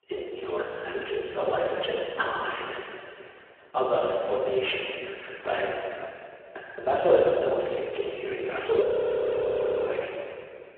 in your messages so like, such as time and other information right and that's what a snowflake gives you here so what snowflake